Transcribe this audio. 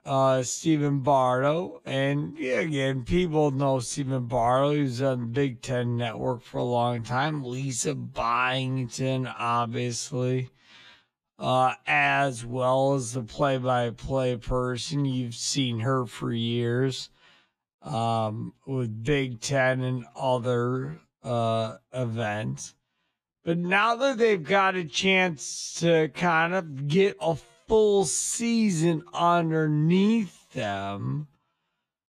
uh, stephen bardo and again people know stephen bardo he's on the big ten network for a long time lisa byington obviously uh, as well as the play-by-play person you've seen her for years um, with big ten and other uh, events but now that they've got a chance to kind of get a full season underneath them